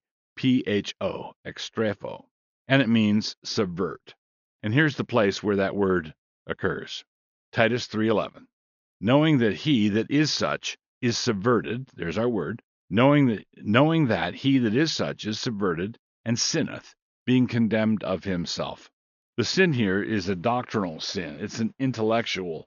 PHO extrafo and it means subvert and here's the place where that word occurs Titus 3:11 knowing that he that is such is subverted there's our word knowing that knowing that he that is such is subverted and sinneth being condemned of himself the sin here is a doctrinal sin it's an intellectual